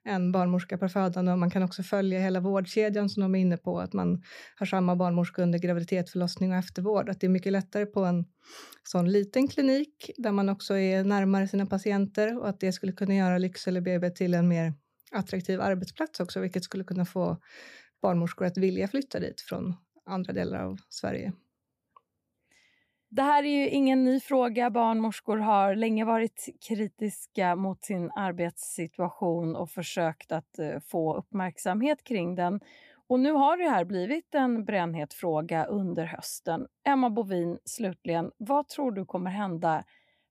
en barnmorska per födande och man kan också följa hela vårdkedjan som de är inne på, att man har samma barnmorska under graviditet, förlossning och eftervård. Att det är mycket lättare på en sån liten klinik där man också är närmare sina patienter och att det skulle kunna göra Lycksele BB till en mer attraktiv arbetsplats också, vilket skulle kunna få barnmorskor att vilja flytta dit från andra delar av Sverige. Det här är ju ingen ny fråga. Barnmorskor har länge varit kritiska mot sin arbetssituation och försökt att få uppmärksamhet kring den. Och Nu har det här blivit en brännhetfråga under hösten. Emma Bovin, slutligen, vad tror du kommer hända